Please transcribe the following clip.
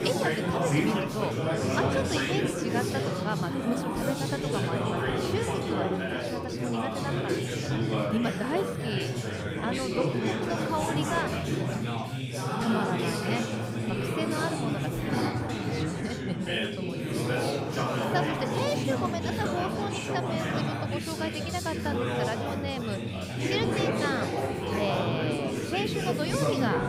エイヤって食べてみるとあちょっとイメージ違ったとか、まあ、もちろん食べ方とかもありますけど春菊はね昔私も苦手だったんですけど今大好きあの独特の香りがたまらないねやっぱ癖のあるものが好きになってくるんでしょうね年齢とともにねさあそして先週ごめんなさい放送に来たメールでちょっとご紹介できなかったんですがラジオネームチルチンさんえー、先週の土曜日が